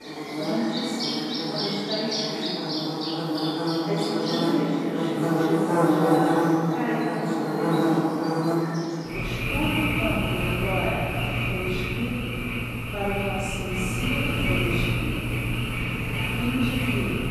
Antes, como está escrito, as injúrias dos que te ultrajavam caíram sobre mim. Pois tudo quanto outrora foi escrito, para o nosso ensino foi escrito, a fim de que,